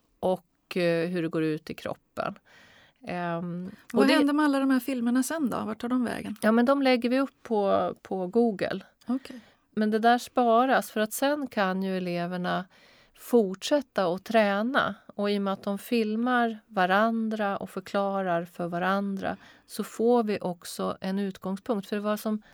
och hur det går ut i kroppen. Um, Vad är med alla de här filmerna sen då? Vart tar de vägen? Ja, men de lägger vi upp på, på Google. Okay. Men det där sparas för att sen kan ju eleverna fortsätta att träna. Och i och med att de filmar varandra och förklarar för varandra så får vi också en utgångspunkt. För det var som